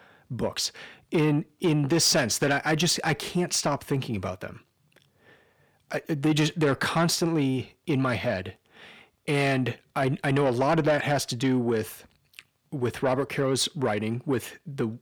books in in this sense that I, I just I can't stop thinking about them. I, they are constantly in my head, and I, I know a lot of that has to do with with Robert Caro's writing, with the